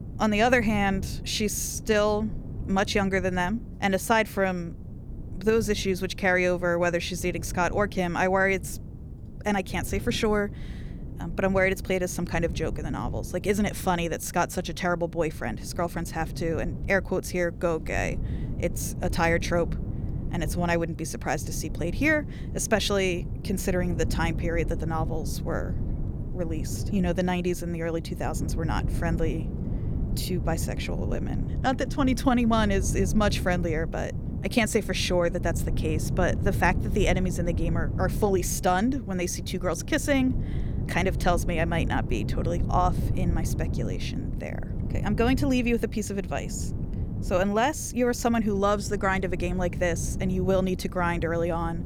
On the other hand, she's still much younger than them and aside from those issues which carry over whether she's dating Scott or Kim, I worry it's, and I can't say for sure, um, but I'm worried it's played as some kind of joke in the novels. Like, isn't it funny that Scott's such a terrible boyfriend? His girlfriends have to, and air quotes here, go gay. It's a tired trope, and it's one I wouldn't be surprised to see played here, especially considering the time period that the novels were released. You know, the '90s and the early 2000s were not friendly to bisexual women. Not that 2021 is is much friendlier, but i can't say for sure that that's the case but the fact that the enemies in the game are, are fully stunned when they see two girls kissing kind of tells me i might not be totally off in my speculation there okay i'm going to leave you with a piece of advice so unless you are someone who loves the grind of a game like this and you will need to grind early on